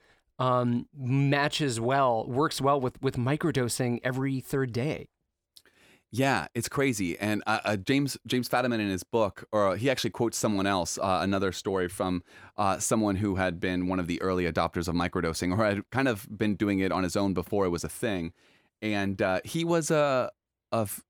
um, matches well, works well with with microdosing every third day. Yeah, it's crazy. And uh, uh, James James Fadiman in his book, or uh, he actually quotes someone else, uh, another story from uh, someone who had been one of the early adopters of microdosing, or had kind of been doing it on his own before it was a thing. And uh, he was a a, f-